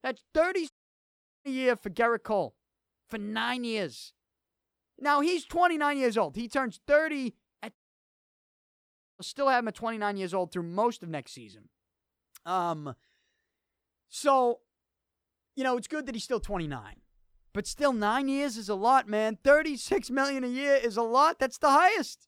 That's million a year for Garrett Cole for nine years. Now he's 29 years old. He turns 30 at they'll still have him at 29 years old through most of next season. Um, So. You know it's good that he's still 29, but still nine years is a lot, man. 36 million a year is a lot. That's the highest.